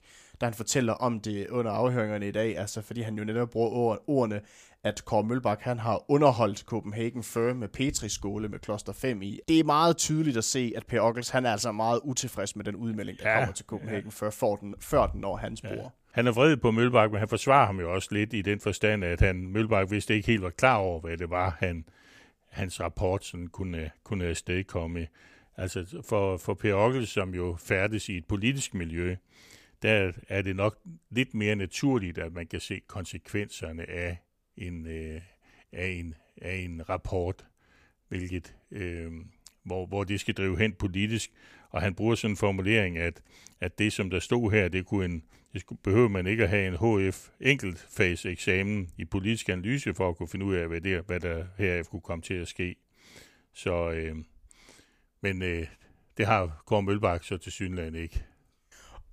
da han fortæller om det under afhøringerne i dag, altså fordi han jo netop bruger ordene, at Kåre Mølbak, han har underholdt Copenhagen før med Petris skole med Kloster 5 i. Det er meget tydeligt at se, at Per Ockels, han er altså meget utilfreds med den udmelding, der ja, kommer til København ja. før, for den, før den når hans ja. bror. Ja. Han er vred på Mølbak, men han forsvarer ham jo også lidt i den forstand, at han, Mølbak vidste ikke helt var klar over, hvad det var, han, hans rapport kunne, kunne komme. Altså for, for Per Ockels, som jo færdes i et politisk miljø, der er det nok lidt mere naturligt, at man kan se konsekvenserne af en af en, af en rapport, hvilket øh, hvor hvor det skal drive hen politisk. Og han bruger sådan en formulering, at at det som der stod her, det kunne en behøve man ikke at have en HF enkeltfase eksamen i politisk analyse for at kunne finde ud af hvad der hvad der heraf kunne komme til at ske. Så øh, men øh, det har Kåre tilbage så til synligheden ikke.